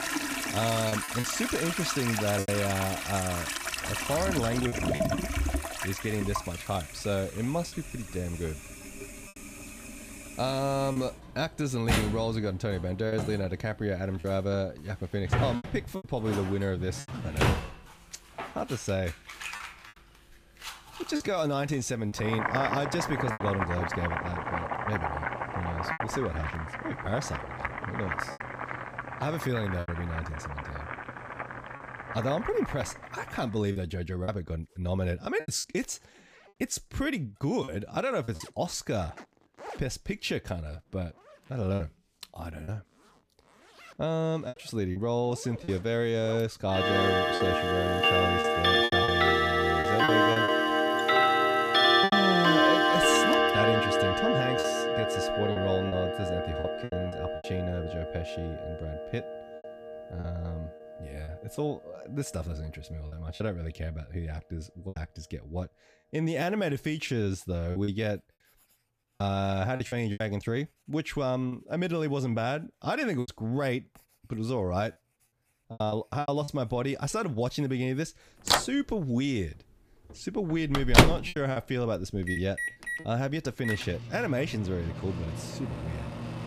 Um, and super interesting that a, uh, uh, a foreign language movie is getting this much hype. So it must be pretty damn good. Um, actors and leading roles. We've got Antonio Banderas, Leonardo DiCaprio, Adam Driver, Yakko Phoenix. Oh, my pick for probably the winner of this. I don't know. It's hard to say. We'll just go on 1917. Uh, I just because the Golden Globes gave it that, but maybe not. Who knows? We'll see what happens. Maybe Parasite will get it. Who knows? I have a feeling that it'll be 1917. Although I'm pretty impressed. I can't believe that JoJo Rabbit got n- nominated. I mean it's it's it's pretty good. I don't know if it's Oscar best picture kind of, but I don't know. I don't know. Um, actress leading role, Cynthia Vario, Scarjo, Sir Sharon, Ther- and Charlies and Rene Zellweger. Uh, it, it's not that interesting. Tom Hanks gets a supporting role, nods. as Anthony Hopkins, Al Pacino, Joe Pesci, and Brad Pitt. Um, yeah, it's all... This stuff doesn't interest me all that much. I don't really care about who the actors... What actors get what. In the animated features, though, we get... Uh, how to Train Your Dragon 3, which, um, admittedly, wasn't bad. I didn't think it was great, but it was all right. Uh, how I Lost My Body. I started watching the beginning of this. Super weird super weird movie i'm not sure how i feel about this movie yet i have yet to finish it animations really cool but it's super weird